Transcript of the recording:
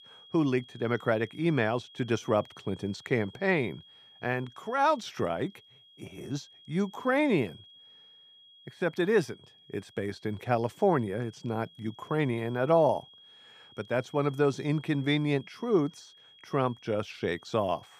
who leaked Democratic emails to disrupt Clinton's campaign. And CrowdStrike. Is Ukrainian. Except it isn't. It's based in California. It's not Ukrainian at all. But that's one of those inconvenient truths Trump just shakes off.